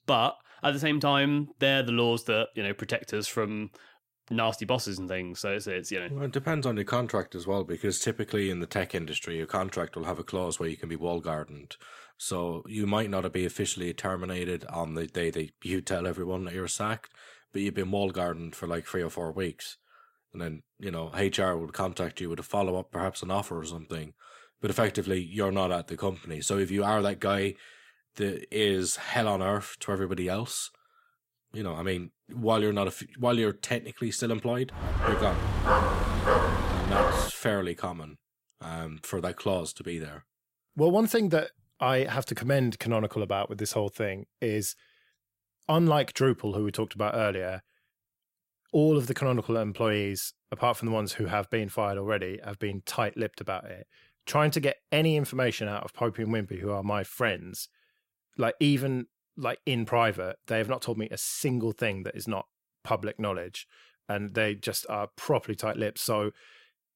but at the same time they're the laws that you know protect us from nasty bosses and things so it's, it's you know well, it depends on your contract as well because typically in the tech industry your contract will have a clause where you can be wall gardened so you might not be officially terminated on the day that you tell everyone that you're sacked but you've been wall gardened for like three or four weeks, and then you know HR would contact you with a follow up, perhaps an offer or something. But effectively, you're not at the company. So if you are that guy that is hell on earth to everybody else, you know, I mean, while you're not a while you're technically still employed, you're gone, and that's fairly common um, for that clause to be there. Well, one thing that I have to commend Canonical about with this whole thing is. Unlike Drupal, who we talked about earlier, all of the Canonical employees, apart from the ones who have been fired already, have been tight-lipped about it. Trying to get any information out of Popey and Wimpy, who are my friends, like even like in private, they have not told me a single thing that is not public knowledge. And they just are properly tight-lipped. So